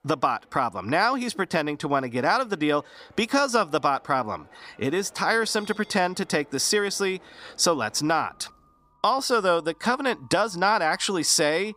the bot problem. Now he's pretending to want to get out of the deal because of the bot problem. It is tiresome to pretend to take this seriously, so let's not. Also, though, the covenant does not actually say.